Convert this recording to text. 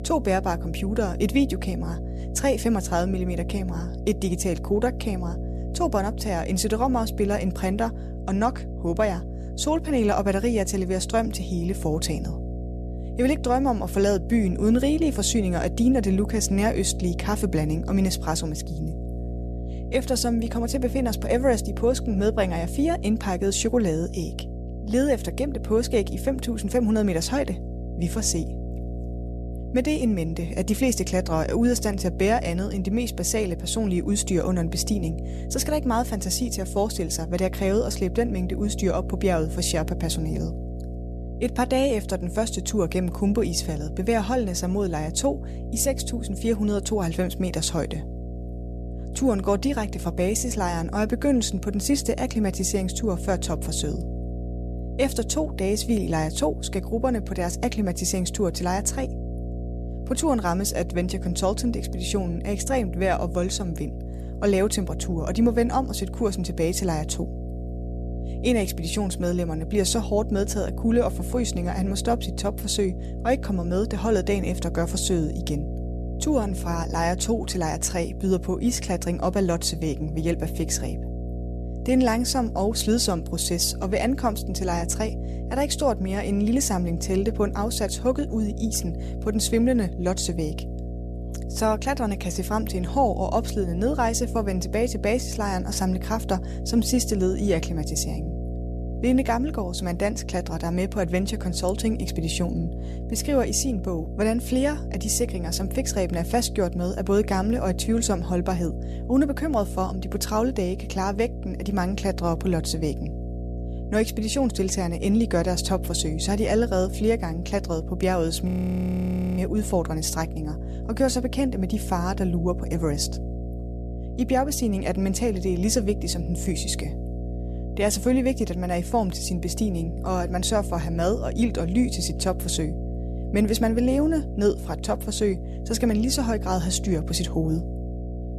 To bærbare computere, et videokamera, tre 35mm kameraer, et digitalt kodak to båndoptager, en spiller en printer og nok, håber jeg, solpaneler og batterier til at levere strøm til hele foretaget. Jeg vil ikke drømme om at forlade byen uden rigelige forsyninger af din og det Lukas nærøstlige kaffeblanding og min espresso-maskine. Eftersom vi kommer til at befinde os på Everest i påsken, medbringer jeg fire indpakkede chokoladeæg. Led efter gemte påskeæg i 5.500 meters højde. Vi får se. Med det mente at de fleste klatrere er ude af stand til at bære andet end de mest basale personlige udstyr under en bestigning, så skal der ikke meget fantasi til at forestille sig, hvad det har krævet at slæbe den mængde udstyr op på bjerget for Sherpa-personalet. Et par dage efter den første tur gennem Kumbo-isfaldet bevæger holdene sig mod lejr 2 i 6492 meters højde. Turen går direkte fra basislejren og er begyndelsen på den sidste akklimatiseringstur før topforsøget. Efter to dages hvil i lejr 2 skal grupperne på deres akklimatiseringstur til lejr 3, på turen rammes Adventure Consultant-ekspeditionen er ekstremt vejr og voldsom vind og lave temperaturer, og de må vende om og sætte kursen tilbage til lejr 2. En af ekspeditionsmedlemmerne bliver så hårdt medtaget af kulde og forfrysninger, at han må stoppe sit topforsøg og ikke kommer med, det holdet dagen efter gør forsøget igen. Turen fra lejr 2 til lejr 3 byder på isklatring op ad Lotsevæggen ved hjælp af fiksreb. Det er en langsom og slidsom proces, og ved ankomsten til lejr 3 er der ikke stort mere end en lille samling telte på en afsats hugget ud i isen på den svimlende Lotsevæg. Så klatrerne kan se frem til en hård og opslidende nedrejse for at vende tilbage til basislejren og samle kræfter som sidste led i akklimatiseringen. Lene Gammelgaard, som er en dansk klatrer, der er med på Adventure Consulting Ekspeditionen, beskriver i sin bog, hvordan flere af de sikringer, som fiksreben er fastgjort med, er både gamle og i tvivlsom holdbarhed, og hun er bekymret for, om de på travle dage kan klare vægten af de mange klatrere på Lotsevæggen. Når ekspeditionsdeltagerne endelig gør deres topforsøg, så har de allerede flere gange klatret på bjergets mere udfordrende strækninger og gjort sig bekendte med de farer, der lurer på Everest. I bjergbestigning er den mentale del lige så vigtig som den fysiske, det er selvfølgelig vigtigt, at man er i form til sin bestigning, og at man sørger for at have mad og ilt og ly til sit topforsøg. Men hvis man vil levende ned fra et topforsøg, så skal man lige så høj grad have styr på sit hoved. I